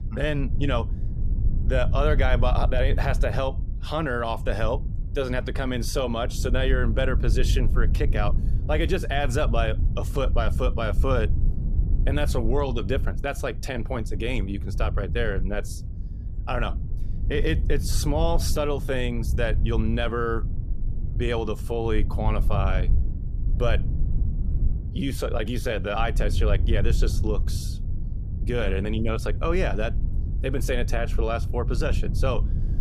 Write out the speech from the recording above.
-hmm. Then, you know, the other guy that has to help hunter off the help doesn't have to come in so much so now you're in better position for a kickout like it just adds up by a foot by a foot by a foot and that's a world of difference that's like 10 points a game you can stop right there and that's i don't know it, it it's small subtle things that you'll never be able to fully quantify but you like you said the eye test you're like yeah this just looks good right. and then you notice like oh yeah that they've been staying attached for the last four possessions so